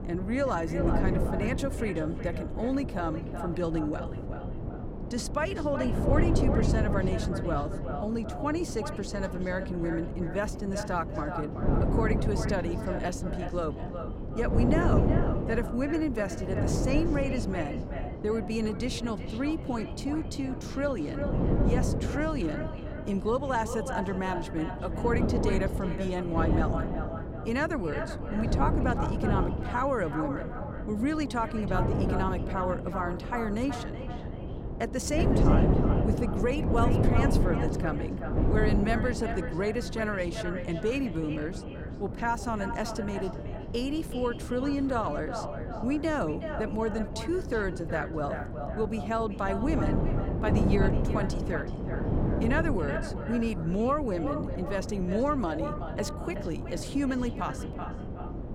and realizing the kind of financial freedom that can only come from building wealth despite holding 42% of our nation's wealth only 26% of American women invest in the stock market according to a study from S&P Global yet we know that if women invested at the same rate as men there would be an additional 3.22 trillion yes trillion in global assets under management according to data from bny mellon in other words when we talk about the economic power of women we're really talking about the economic power of our entire nation at the same time with the great wealth transfer that's coming wherein members of the greatest generation and baby boomers will pass on an estimated $84 trillion, we know that more than two thirds of that wealth will be held by women by the year 2030. In other words, we need more women investing more money as quickly as humanly possible.